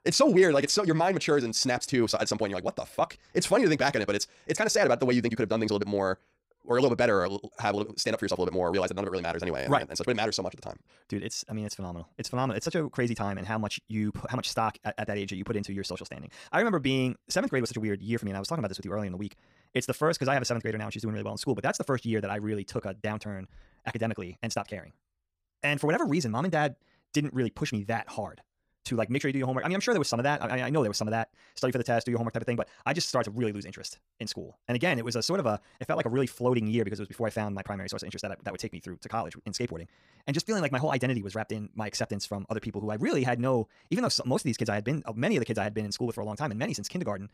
it's so weird. Like it's so your mind matures and snaps to so at some point. And you're like, what the fuck? It's funny to think back on it, but it's it's kind of sad about the way you think you could have done things a little bit more or a little bit better or have a little bit, stand up for yourself a little bit more or realize that none of it really matters anyway and, right. and, and such but it matters so much at the time dude it's i mean it's phenomenal it's phenomenal it's such a crazy time and how much you put, how much stock at, at that age that you put into your social standing i remember being seventh grade was such a weird year for me and i was talking about this with you earlier in the week it's the first because I have a seventh grader now and she's doing really well in school. But that's the first year that I really took a downturn academically and stopped caring. And for whatever reason, mom and dad didn't really push me that hard to like make sure you do your homework. I mean, I'm sure there was some of that. I I, I know there was some of that study for the test, do your homework type of thing. But I just started to really lose interest in school. And again, it was a sort of a it felt like a really floating year because it was before i found my primary source of interest that I, that would take me through to college in skateboarding and just feeling like my whole identity was wrapped in my acceptance from other people who i really had no even though most of these kids i had been many of the kids i had been in school with for a long time and many since kindergarten